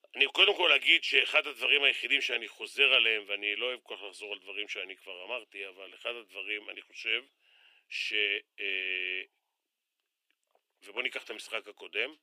אני קודם כל אגיד שאחד הדברים היחידים שאני חוזר עליהם, ואני לא אוהב כל כך לחזור על דברים שאני כבר אמרתי, אבל אחד הדברים, אני חושב, ש... ובואו ניקח את המשחק הקודם.